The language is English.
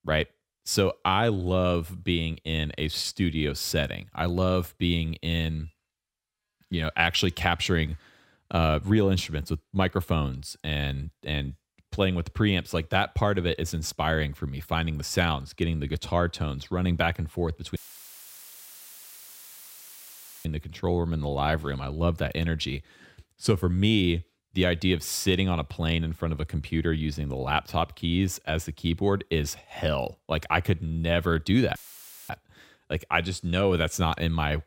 right so i love being in a studio setting i love being in you know actually capturing uh real instruments with microphones and and playing with the preamps like that part of it is inspiring for me finding the sounds getting the guitar tones running back and forth between the control room and the live room i love that energy so for me the idea of sitting on a plane in front of a computer using the laptop keys as the keyboard is hell like i could never do that like i just know that's not in my